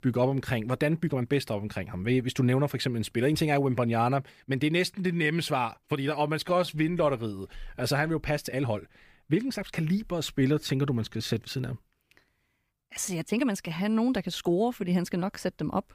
bygge op omkring? Hvordan bygger man bedst op omkring ham? Hvis du nævner for eksempel en spiller. En ting er Wim Bonjana, men det er næsten det nemme svar. Fordi der, og man skal også vinde lotteriet. Altså han vil jo passe til alle hold. Hvilken slags kaliber og spiller, tænker du, man skal sætte ved siden af? Altså jeg tænker, man skal have nogen, der kan score, fordi han skal nok sætte dem op.